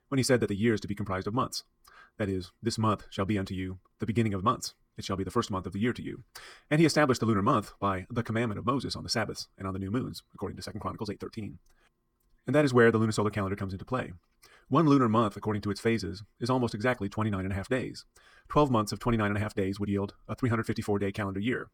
when he said that the year is to be comprised of months, that is, "this month shall be unto you the beginning of months; it shall be the first month of the year to you," and he established the lunar month by the commandment of moses on the sabbaths and on the new moons, according to Second Chronicles 8:13. and that is where the lunisolar calendar comes into play. One lunar month, according to its phases, is almost exactly 29.5 days. 12 months of 29.5 days would yield a 354 day calendar year.